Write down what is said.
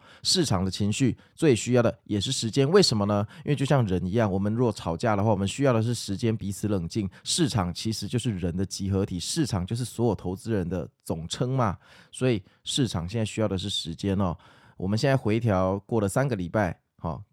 ，市场的情绪最需要的也是时间。为什么呢？因为就像人一样，我们若吵架的话，我们需要的是时间彼此冷静。市场其实就是人的集合体，市场就是所有投资人的总称嘛。所以市场现在需要的是时间哦。我们现在回调过了三个礼拜，好